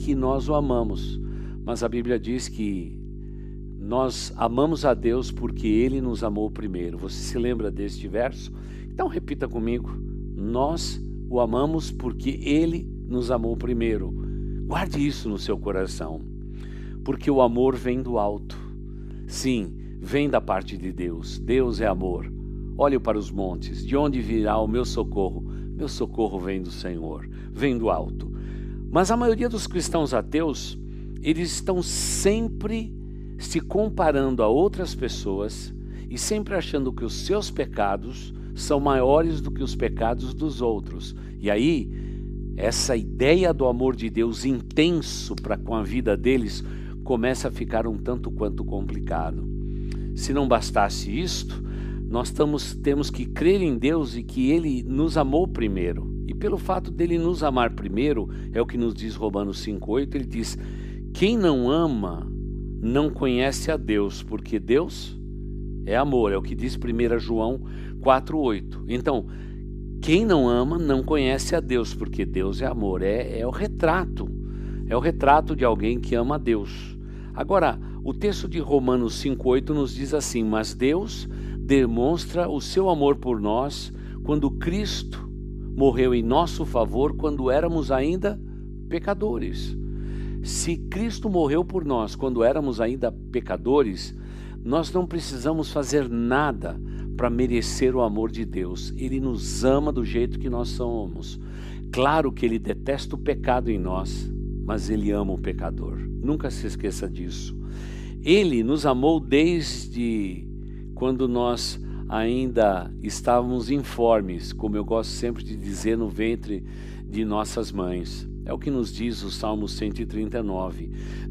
nós o amamos. Mas a Bíblia diz que nós amamos a Deus porque ele nos amou primeiro. Você se lembra deste verso? Então repita comigo: nós o amamos porque ele nos amou primeiro. Guarde isso no seu coração porque o amor vem do alto. Sim, vem da parte de Deus. Deus é amor. Olhe para os montes, de onde virá o meu socorro? Meu socorro vem do Senhor, vem do alto. Mas a maioria dos cristãos ateus, eles estão sempre se comparando a outras pessoas e sempre achando que os seus pecados são maiores do que os pecados dos outros. E aí, essa ideia do amor de Deus intenso para com a vida deles Começa a ficar um tanto quanto complicado. Se não bastasse isto, nós estamos, temos que crer em Deus e que Ele nos amou primeiro. E pelo fato dele nos amar primeiro, é o que nos diz Romanos 5,8, ele diz, quem não ama, não conhece a Deus, porque Deus é amor, é o que diz 1 João 4,8. Então, quem não ama, não conhece a Deus, porque Deus é amor, é, é o retrato, é o retrato de alguém que ama a Deus. Agora, o texto de Romanos 5,8 nos diz assim: Mas Deus demonstra o seu amor por nós quando Cristo morreu em nosso favor, quando éramos ainda pecadores. Se Cristo morreu por nós quando éramos ainda pecadores, nós não precisamos fazer nada para merecer o amor de Deus. Ele nos ama do jeito que nós somos. Claro que ele detesta o pecado em nós. Mas ele ama o pecador. Nunca se esqueça disso. Ele nos amou desde quando nós ainda estávamos informes, como eu gosto sempre de dizer, no ventre de nossas mães. É o que nos diz o Salmo 139.